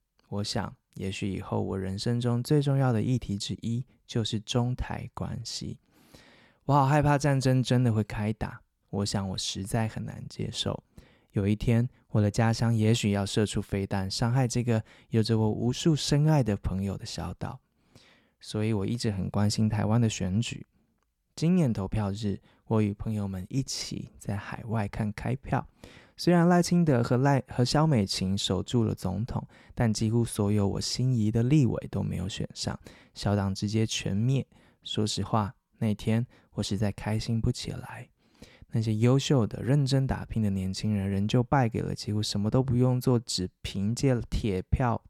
，我想。也许以后我人生中最重要的议题之一就是中台关系。我好害怕战争真的会开打，我想我实在很难接受，有一天我的家乡也许要射出飞弹，伤害这个有着我无数深爱的朋友的小岛。所以我一直很关心台湾的选举。今年投票日，我与朋友们一起在海外看开票。虽然赖清德和赖和肖美琴守住了总统，但几乎所有我心仪的立委都没有选上，小党直接全灭。说实话，那天我实在开心不起来。那些优秀的、认真打拼的年轻人，仍旧败给了几乎什么都不用做，只凭借铁票